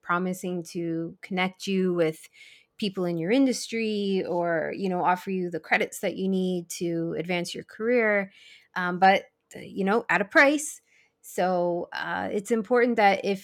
promising to connect you with people in your industry or you know offer you the credits that you need to advance your career um, but you know at a price so, uh, it's important that if,